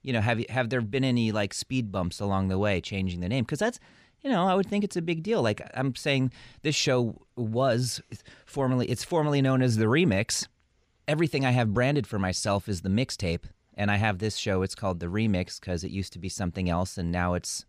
you know, have you, have there been any like speed bumps along the way changing the name? Cause that's, you know, I would think it's a big deal. Like I'm saying this show was formally it's formally known as The Remix. Everything I have branded for myself is The Mixtape, and I have this show it's called The Remix because it used to be something else and now it's